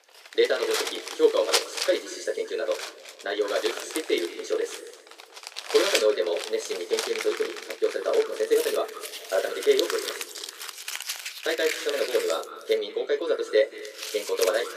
データの分析、評価をまでしっかり実施した研究など、内容が充実してきている印象です。コロナ禍においても熱心に研究に取り組み、発表された多くの先生方には、改めて敬意を表します。大会2日目の午後には、県民公開講座として、健康と笑い